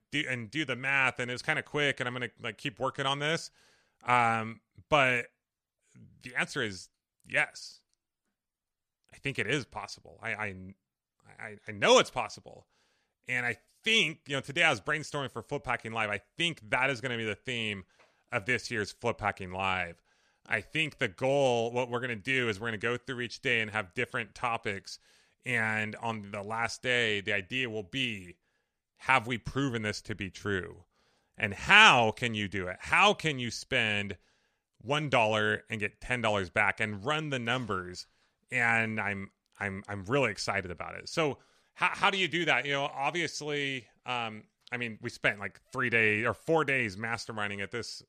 do, and do the math, and it was kind of quick, and i'm going to like keep working on this um but the answer is yes i think it is possible I, I i i know it's possible and i think you know today i was brainstorming for flip packing live i think that is going to be the theme of this year's flip packing live i think the goal what we're going to do is we're going to go through each day and have different topics and on the last day the idea will be have we proven this to be true and how can you do it? How can you spend one dollar and get ten dollars back and run the numbers? And I'm I'm I'm really excited about it. So how, how do you do that? You know, obviously, um I mean we spent like three days or four days masterminding at this